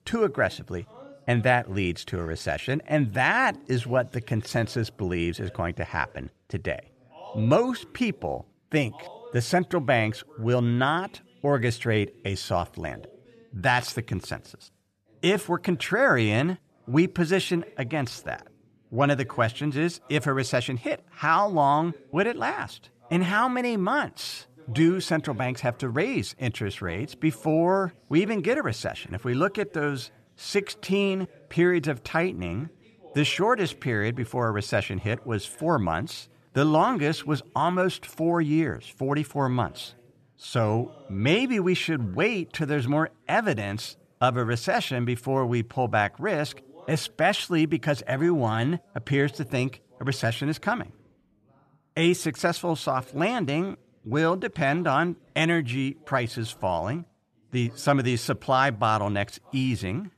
too aggressively. And that leads to a recession. And that is what the consensus believes is going to happen today. Most people think the central banks will not orchestrate a soft landing. That's the consensus. If we're contrarian, we position against that. One of the questions is if a recession hit, how long would it last? And how many months do central banks have to raise interest rates before we even get a recession? If we look at those. 16 periods of tightening. The shortest period before a recession hit was four months. The longest was almost four years, 44 months. So maybe we should wait till there's more evidence of a recession before we pull back risk, especially because everyone appears to think a recession is coming. A successful soft landing will depend on energy prices falling, the, some of these supply bottlenecks easing.